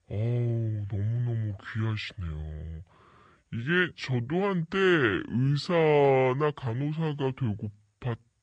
어우, 너무너무 귀하시네요. 이게 저도 한때 의사나 간호사가 되고